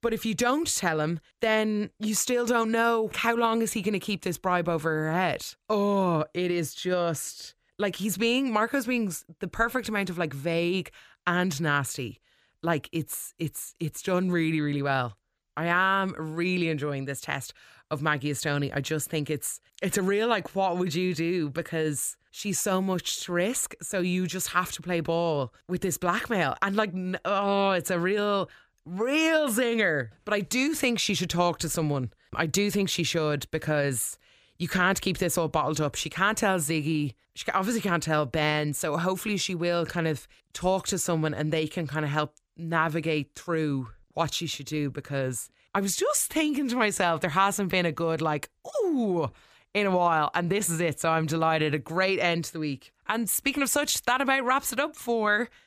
but if you don't tell him then you still don't know how long is he gonna keep this bribe over her head oh it is just like he's being marco's being the perfect amount of like vague and nasty like it's it's it's done really really well I am really enjoying this test of Maggie Stoney. I just think it's it's a real like what would you do because she's so much to risk so you just have to play ball with this blackmail and like oh it's a real real zinger. But I do think she should talk to someone. I do think she should because you can't keep this all bottled up. She can't tell Ziggy. She obviously can't tell Ben. So hopefully she will kind of talk to someone and they can kind of help navigate through what she should do, because I was just thinking to myself, there hasn't been a good like, ooh, in a while. And this is it. So I'm delighted. A great end to the week. And speaking of such, that about wraps it up for